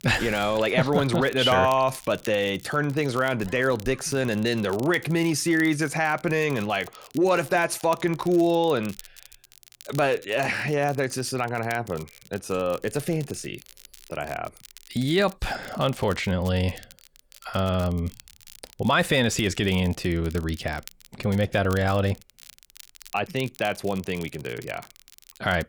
You know, like everyone's written sure. it off, but they turn things around to Daryl Dixon, and then the Rick miniseries is happening. And like, what if that's fucking cool? And but yeah, yeah, that's just not going to happen. It's a it's a fantasy that I have. Yep, unfortunately. Um, well, my fantasy is getting into the recap. Can we make that a reality? I think that's one thing we can do, yeah. All